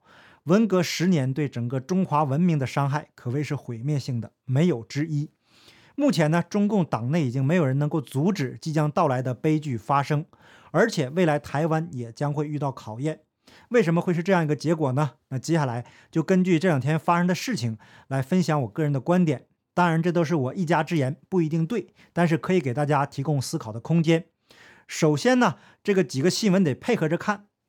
，文革十年对整个中华文明的伤害可谓是毁灭性的，没有之一。目前呢，中共党内已经没有人能够阻止即将到来的悲剧发生，而且未来台湾也将会遇到考验。为什么会是这样一个结果呢？那接下来就根据这两天发生的事情来分享我个人的观点。当然，这都是我一家之言，不一定对，但是可以给大家提供思考的空间。首先呢，这个几个新闻得配合着看